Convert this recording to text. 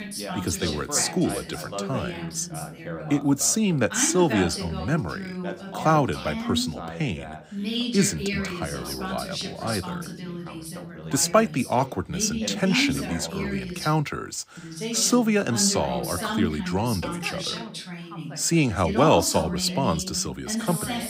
because they were at school at different times. It would seem that Sylvia's own memory, clouded by personal pain, isn't entirely reliable either. Despite the awkwardness and tension of these early encounters, Sylvia and Saul are clearly drawn to each other. Seeing how well Saul responds to Sylvia's company,